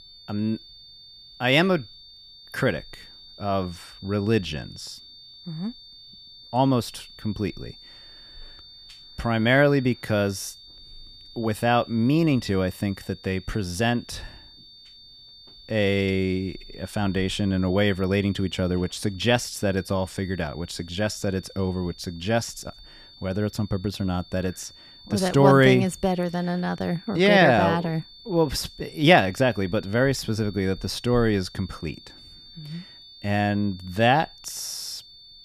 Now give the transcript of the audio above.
I'm um, I am a critic of religions. Mm-hmm. Almost completely, primarily because, without meaning to, I think that they present a, a foundation and a way of relating to each other, which suggests that it's all figured out, which suggests that it's over, which suggests, whether it's on purpose or not, that it's the that story one thing is better than another, or yeah, good or bad, or Well, yeah, exactly, but very specifically that the story is complete, mm-hmm. and that's.